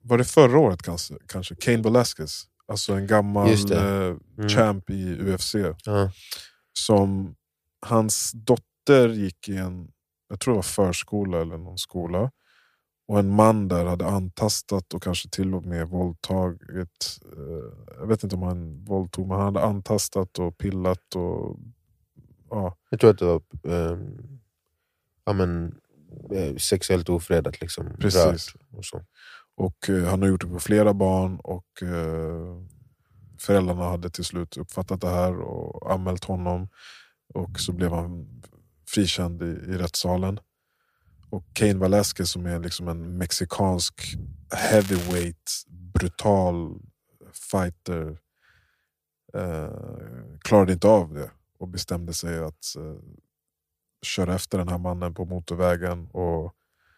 var det förra året kanske? Kane Velasquez. Alltså en gammal mm. champ i UFC. Uh-huh. Som Hans dotter gick i en jag tror det var förskola eller någon skola. Och en man där hade antastat och kanske till och med våldtagit. Jag vet inte om han våldtog, men han hade antastat och pillat. och ja. jag tror att det var, um... Ja, men, sexuellt ofredat, liksom. Precis. Och, så. och Han har gjort det på flera barn och eh, föräldrarna hade till slut uppfattat det här och anmält honom. Och så blev han frikänd i, i rättssalen. Och Kane Velasquez, som är liksom en mexikansk heavyweight brutal fighter eh, klarade inte av det och bestämde sig för att eh, kör efter den här mannen på motorvägen. och